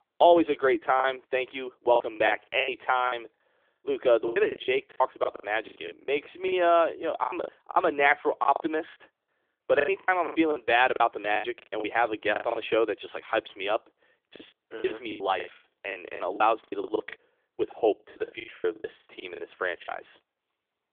Always a great time. Thank you. Welcome back anytime, Luca. Uh, the way that Jake talks about the magic, it you know, makes me uh, you know, I'm I'm a natural optimist, but anytime I'm feeling bad about the magic and we have a guest on the show that just like hypes me up, just mm-hmm. gives me life and and allows me to look with hope to the future of this team and this franchise.